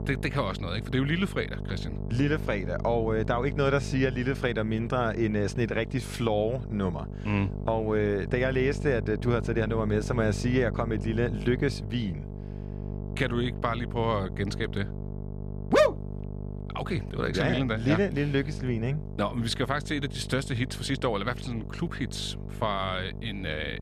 det, det gør også noget, ikke? for det er jo Lillefredag, Christian. Lillefredag, og øh, der er jo ikke noget, der siger Lillefredag mindre end sådan et rigtigt flove nummer mm. Og øh, da jeg læste, at du havde taget det her nummer med, så må jeg sige, at jeg kom med et lille lykkesvin. Kan du ikke bare lige prøve at genskabe det? Okay, det var da ikke ja, så vildt endda. Lille, ja, Lille, ikke? Nå, men vi skal faktisk til et af de største hits fra sidste år, eller i hvert fald sådan en klubhits fra en,